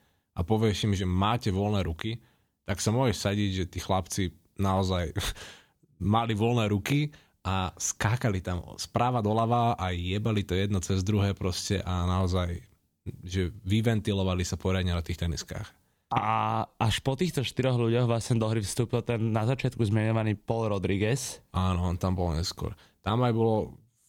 a povieš im, že máte voľné ruky, tak sa môžeš sadiť, že tí chlapci naozaj mali voľné ruky a skákali tam správa doľava a jebali to jedno cez druhé proste a naozaj že vyventilovali sa poriadne na tých teniskách. A až po týchto štyroch ľuďoch vlastne do hry vstúpil ten na začiatku zmenovaný Paul Rodriguez. Áno, on tam bol neskôr. Tam aj bolo